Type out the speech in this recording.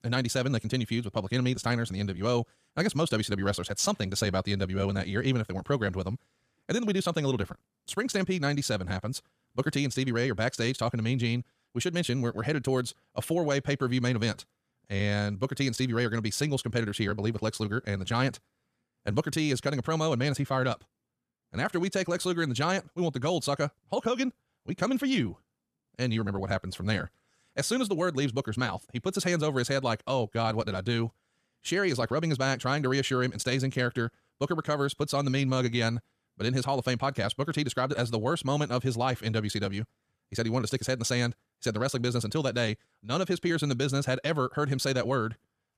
in ninety seven they continue feuds with public enemy the steiners and the nwo and i guess most wcw wrestlers had something to say about the nwo in that year even if they weren't programmed with them. and then we do something a little different spring stampede ninety seven happens booker t and stevie ray are backstage talking to me and gene we should mention we're, we're headed towards a four way pay per view main event and booker t and stevie ray are going to be singles competitors here i believe with lex luger and the giant and booker t is cutting a promo and man is he fired up and after we take lex luger and the giant we want the gold sucker hulk hogan we coming for you and you remember what happens from there as soon as the word leaves booker's mouth he puts his hands over his head like oh god what did i do Sherry is like rubbing his back, trying to reassure him, and stays in character. Booker recovers, puts on the mean mug again. But in his Hall of Fame podcast, Booker T described it as the worst moment of his life in WCW. He said he wanted to stick his head in the sand. He said the wrestling business until that day, none of his peers in the business had ever heard him say that word.